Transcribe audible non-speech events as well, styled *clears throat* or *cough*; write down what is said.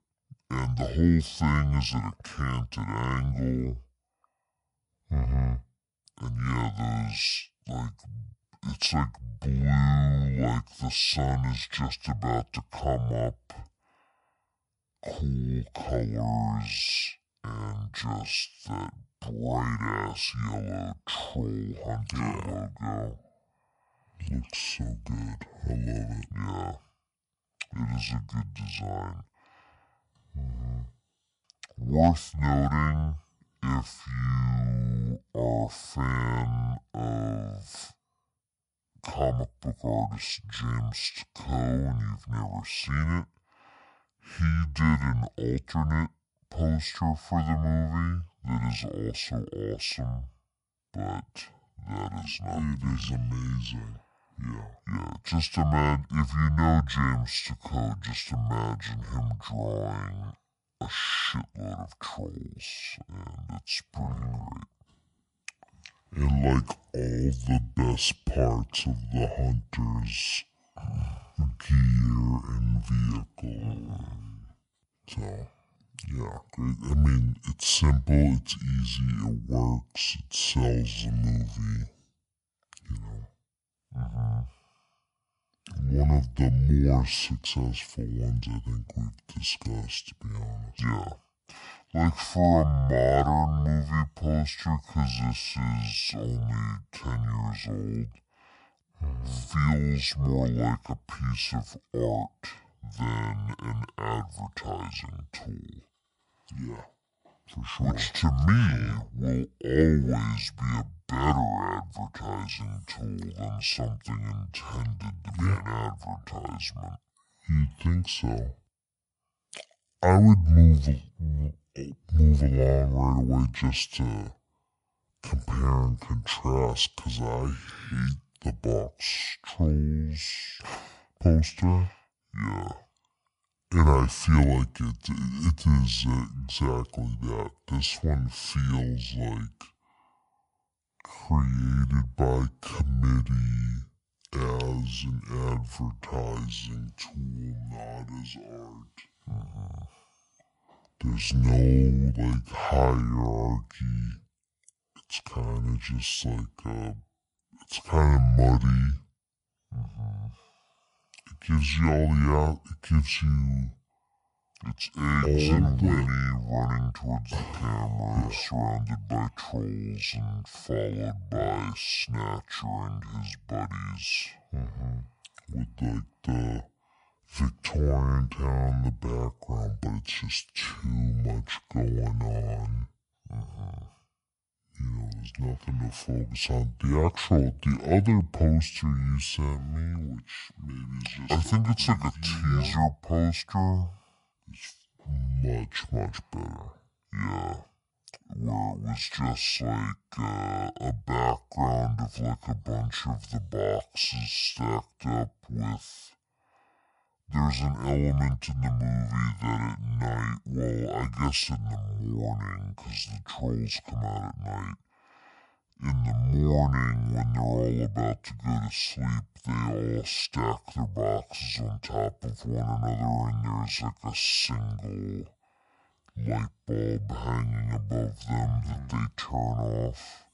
and the whole thing is at a canted angle Mm-hmm. and yeah those like it's like blue like the sun is just about to come up cool colors and just that bright ass yellow troll hunter yeah. logo looks so good i love it yeah it is a good design mm-hmm. worth noting if you are a fan of comic book artist james Taco and you've never seen it he did an alternate poster for the movie that is also awesome but that is not it made. is amazing yeah. Yeah, just imagine if you know James Taco, just imagine him drawing a shitload of trolls and it's pretty mm-hmm. great. And like all the best parts of the hunter's *clears throat* gear and vehicle. Mm-hmm. And so, yeah, great. I mean, it's simple, it's easy, it works, it sells the movie, you know. Mm-hmm. One of the more successful ones I think we've discussed to be honest. Yeah. Like for a modern movie poster cuz this is only 10 years old. Mm-hmm. feels more like a piece of art than an advertising tool. Yeah. For sure. Which to for me sure. will always be a better advertising tool than something intended to yeah. be an advertisement. You'd think so. I would move move along right away just to compare and contrast because I hate the box trolls poster. *laughs* yeah. And I feel like it it is exactly that. This one feels like created by committee as an advertising tool not as art. Mm-hmm. There's no like hierarchy. It's kind of just like a it's kind of muddy. Mhm. It gives you all the it gives you It's Eggs and the... Winnie running towards the camera *laughs* yeah. surrounded by trolls and followed by yeah. Snatcher and his buddies. Mhm. With like the Victorian town in the background but it's just too much going on. Mhm. You know, there's nothing to focus on. The actual the other poster you sent me which maybe is just I think it's like a one. teaser poster it's much much better yeah where it was just like a, a background of like a bunch of the boxes stacked up with there's an element in the movie that at night well i guess in the morning because the trolls come out at night in the morning when they're all about to go to sleep they all stack their boxes on top of one another and there's like a single light bulb hanging above them mm-hmm. that they turn off